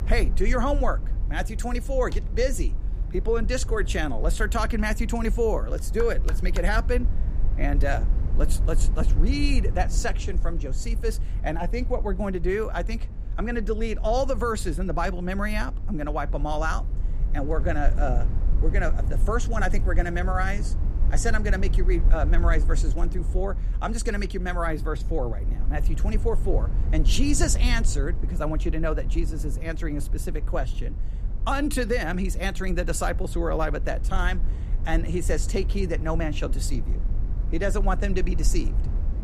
hey do your homework matthew 24 get busy people in discord channel let's start talking matthew 24 let's do it let's make it happen and uh, let's let's let's read that section from josephus and i think what we're going to do i think i'm going to delete all the verses in the bible memory app i'm going to wipe them all out and we're going to uh, we're going to the first one i think we're going to memorize I said I'm going to make you read, uh, memorize verses one through four. I'm just going to make you memorize verse four right now. Matthew twenty four four. And Jesus answered, because I want you to know that Jesus is answering a specific question. Unto them, he's answering the disciples who were alive at that time, and he says, "Take heed that no man shall deceive you." He doesn't want them to be deceived